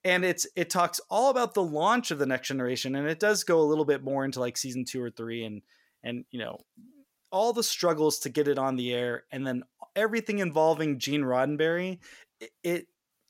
and it's it talks all about the launch of the next generation and it does go a little bit more into like season 2 or 3 and and you know all the struggles to get it on the air and then everything involving Gene Roddenberry it, it